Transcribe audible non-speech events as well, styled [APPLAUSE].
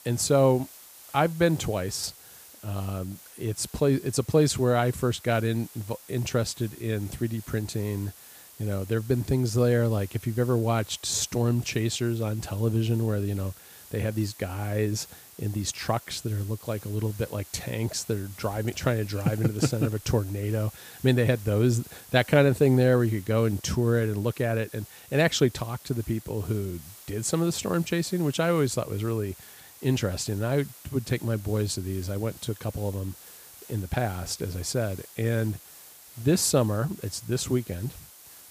and so i've been twice. Um, it's pl- It's a place where i first got in inv- interested in 3d printing. you know, there have been things there, like if you've ever watched storm chasers on television where, you know, they had these guys in these trucks that are, look like a little bit like tanks that are driving, trying to drive into the center [LAUGHS] of a tornado. I mean, they had those, that kind of thing there where you could go and tour it and look at it and, and actually talk to the people who did some of the storm chasing, which I always thought was really interesting. And I would take my boys to these. I went to a couple of them in the past, as I said. And this summer, it's this weekend.